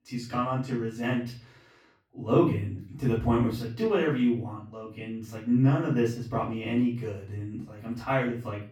he's gone on to resent. Logan to the point where it's like, do whatever you want, Logan. It's like none of this has brought me any good and it's like I'm tired of like